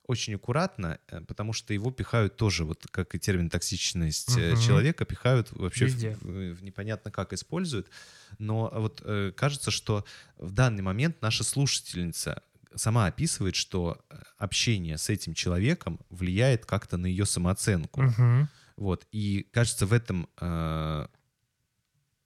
очень аккуратно, потому что его пихают тоже, вот как и термин токсичность угу. человека пихают вообще в, в, в непонятно как используют, но вот э, кажется, что в данный момент наша слушательница сама описывает, что общение с этим человеком влияет как-то на ее самооценку, угу. вот и кажется в этом